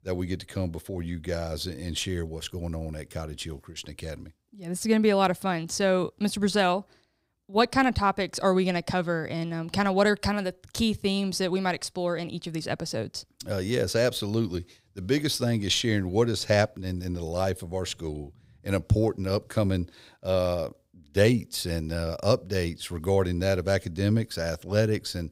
that we get to come before you guys and share what's going on at Cottage Hill Christian Academy. Yeah, this is going to be a lot of fun. So, Mr. Brazil, what kind of topics are we going to cover, and um, kind of what are kind of the key themes that we might explore in each of these episodes? Uh, yes, absolutely. The biggest thing is sharing what is happening in the life of our school and important upcoming. Uh, Dates and uh, updates regarding that of academics, athletics, and